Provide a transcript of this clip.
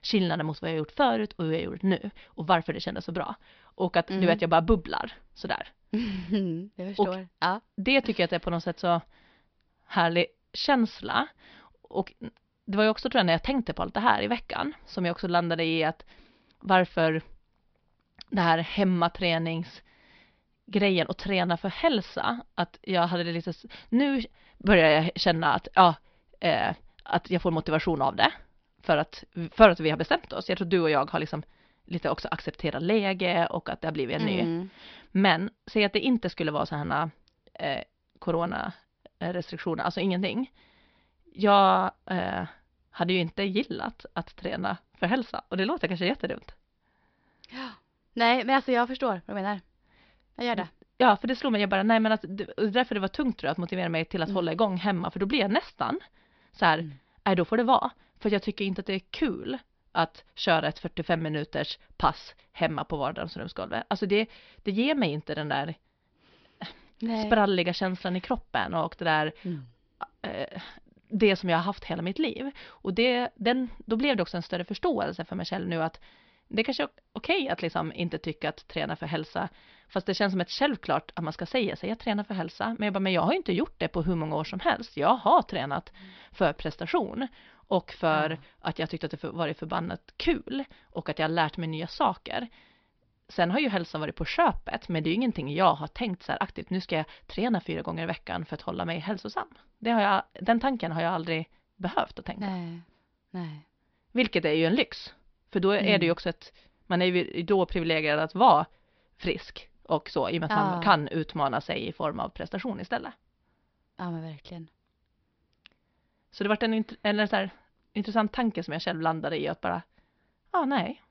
skillnaden mot vad jag gjort förut och hur jag gjort nu och varför det kändes så bra. Och att nu mm. vet, jag bara bubblar sådär. Mm. Jag förstår. Och ja. det tycker jag att det är på något sätt så härlig känsla. Och det var ju också tror jag när jag tänkte på allt det här i veckan som jag också landade i att varför det här hemmatränings grejen att träna för hälsa, att jag hade det lite, nu börjar jag känna att, ja, eh, att jag får motivation av det, för att, för att vi har bestämt oss. Jag tror att du och jag har liksom lite också accepterat läge och att det har blivit en mm. ny. Men säg att det inte skulle vara sådana eh, coronarestriktioner, alltså ingenting. Jag eh, hade ju inte gillat att träna för hälsa och det låter kanske jättedumt. Ja, nej, men alltså jag förstår vad du menar. Ja, ja för det slog mig, jag bara, nej men att, det därför det var tungt tror jag, att motivera mig till att mm. hålla igång hemma för då blir jag nästan så här, mm. nej då får det vara, för jag tycker inte att det är kul att köra ett 45 minuters pass hemma på vardagsrumsgolvet, alltså det, det ger mig inte den där nej. spralliga känslan i kroppen och det där mm. eh, det som jag har haft hela mitt liv och det, den, då blev det också en större förståelse för mig själv nu att det kanske är okej att liksom inte tycka att träna för hälsa fast det känns som ett självklart att man ska säga sig att jag tränar för hälsa, men jag bara, men jag har inte gjort det på hur många år som helst, jag har tränat mm. för prestation och för mm. att jag tyckte att det var förbannat kul och att jag lärt mig nya saker. Sen har ju hälsa varit på köpet, men det är ju ingenting jag har tänkt så här aktivt, nu ska jag träna fyra gånger i veckan för att hålla mig hälsosam. Det har jag, den tanken har jag aldrig behövt att tänka. Nej. Nej. Vilket är ju en lyx, för då är mm. det ju också att man är ju då privilegierad att vara frisk, och så, i och med att ja. man kan utmana sig i form av prestation istället. Ja, men verkligen. Så det var en, int- en så här, intressant tanke som jag själv landade i, att bara, ja, ah, nej,